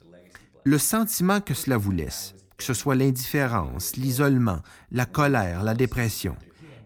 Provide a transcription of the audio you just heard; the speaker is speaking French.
le sentiment que cela vous laisse, que ce soit l'indifférence, l'isolement, la colère, la dépression,